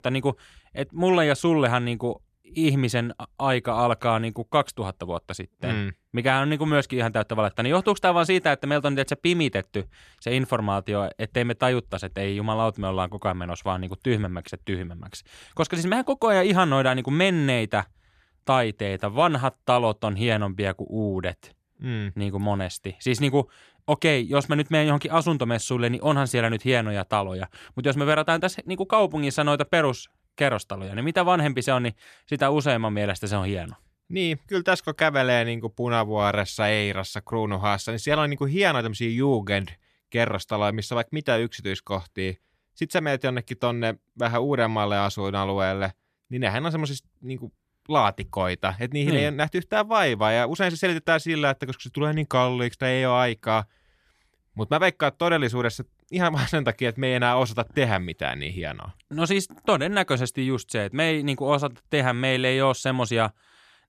niin kuin, et mulle ja sullehan niin kuin ihmisen aika alkaa niin kuin 2000 vuotta sitten, mm. mikä on niin kuin myöskin ihan täyttä valetta. Niin johtuuko tämä vaan siitä, että meiltä on tietysti pimitetty se informaatio, ettei me tajuttaisi, että ei jumala me ollaan koko ajan menossa vain niin tyhmemmäksi. ja tyhmemmäksi. Koska siis mehän koko ajan ihannoidaan niin kuin menneitä taiteita. Vanhat talot on hienompia kuin uudet. Mm. Niin kuin monesti. Siis niin kuin, okei, jos me nyt menen johonkin asuntomessuille, niin onhan siellä nyt hienoja taloja. Mutta jos me verrataan tässä niin kuin kaupungissa noita peruskerrostaloja, niin mitä vanhempi se on, niin sitä useimman mielestä se on hieno. Niin, kyllä tässä kun kävelee niin Punavuoressa, Eirassa, Kruunuhassa, niin siellä on niin kuin hienoja tämmöisiä Jugend-kerrostaloja, missä vaikka mitä yksityiskohtia. Sitten sä menet jonnekin tonne vähän uudemmalle asuinalueelle, niin nehän on semmoisista niin laatikoita, että niihin niin. ei ole nähty yhtään vaivaa. Ja usein se selitetään sillä, että koska se tulee niin kalliiksi, ei ole aikaa. Mutta mä veikkaan, että todellisuudessa että ihan vain sen takia, että me ei enää osata tehdä mitään niin hienoa. No siis todennäköisesti just se, että me ei niin kuin, osata tehdä, meillä ei ole semmoisia,